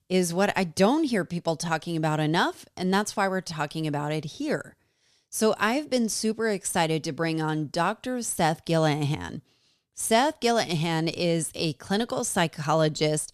is what I don't hear people talking about enough and that's why we're talking about it here. So I've been super excited to bring on Dr. Seth Gillihan. Seth Gillihan is a clinical psychologist.